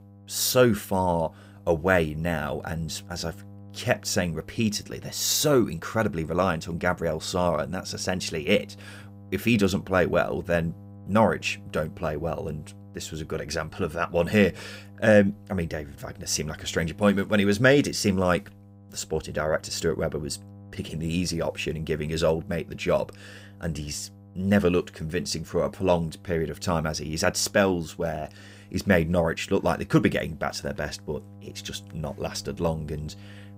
so far away now and as i've kept saying repeatedly they're so incredibly reliant on gabriel sara and that's essentially it if he doesn't play well then norwich don't play well and this was a good example of that one here. Um, I mean, David Wagner seemed like a strange appointment when he was made. It seemed like the sporting director, Stuart Webber, was picking the easy option and giving his old mate the job. And he's never looked convincing for a prolonged period of time, has he? He's had spells where he's made Norwich look like they could be getting back to their best, but it's just not lasted long. And